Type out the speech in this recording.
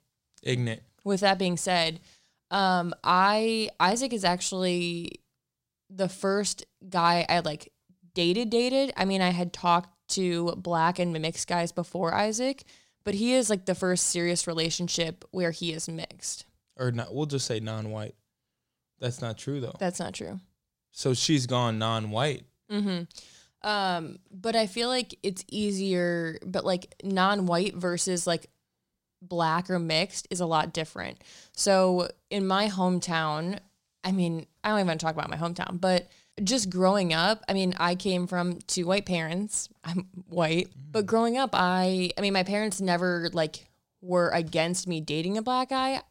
Ignorant. With that being said, um, I Isaac is actually. The first guy I like dated, dated. I mean, I had talked to black and mixed guys before Isaac, but he is like the first serious relationship where he is mixed. Or not. We'll just say non-white. That's not true, though. That's not true. So she's gone non-white. Hmm. Um. But I feel like it's easier. But like non-white versus like black or mixed is a lot different. So in my hometown i mean i don't even want to talk about my hometown but just growing up i mean i came from two white parents i'm white mm-hmm. but growing up i i mean my parents never like were against me dating a black guy